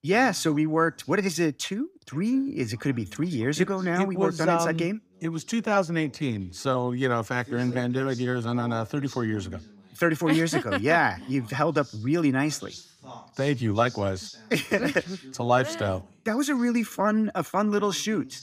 yeah. So we worked. What is it? Two, three? Is it? Could it be three years it, ago now? We was, worked on that um, game. It was 2018. So you know, factor in pandemic years, and on uh, 34 years ago. 34 years ago. yeah, you've held up really nicely. Thank you. Likewise. it's a lifestyle. That was a really fun, a fun little shoot.